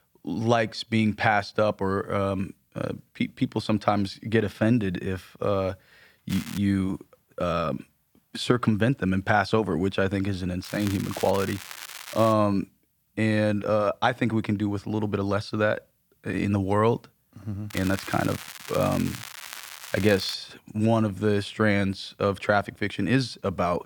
likes being passed up or um, uh, pe- people sometimes get offended if uh, y- you uh, circumvent them and pass over, which I think is an insane human quality. Um, and uh, I think we can do with a little bit of less of that in the world. Mm-hmm. And that's kind of, um, I guess one of the strands of traffic fiction is about